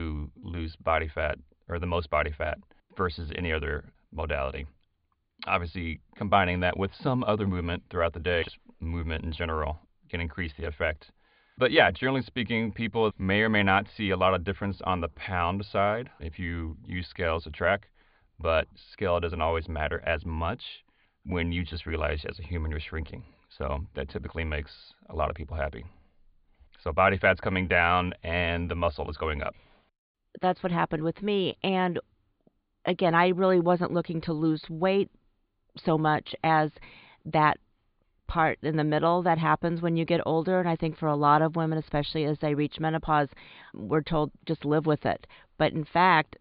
lose body fat or the most body fat versus any other modality. Obviously, combining that with some other movement throughout the day, just movement in general, can increase the effect. But, yeah, generally speaking, people may or may not see a lot of difference on the pound side if you use scales to track. But scale doesn't always matter as much when you just realize as a human you're shrinking. So, that typically makes a lot of people happy. So, body fat's coming down and the muscle is going up. That's what happened with me. And again, I really wasn't looking to lose weight so much as that. Part in the middle that happens when you get older. And I think for a lot of women, especially as they reach menopause, we're told just live with it. But in fact,